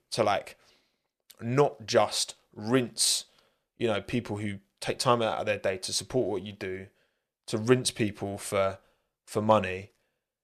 to like not just rinse, you know, people who Take time out of their day to support what you do, to rinse people for for money.